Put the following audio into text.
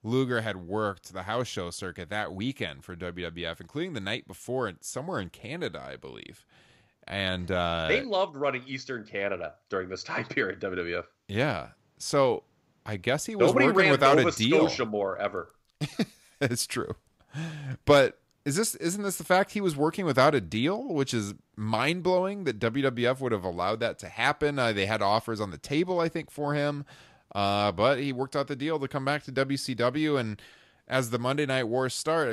Luger had worked the house show circuit that weekend for WWF, including the night before, somewhere in Canada, I believe. And uh, they loved running Eastern Canada during this time period. WWF. Yeah. So I guess he was Nobody working without Nova, a deal Scotia more ever. it's true, but. Is this isn't this the fact he was working without a deal, which is mind blowing that WWF would have allowed that to happen? Uh, they had offers on the table, I think, for him, uh, but he worked out the deal to come back to WCW. And as the Monday Night Wars start,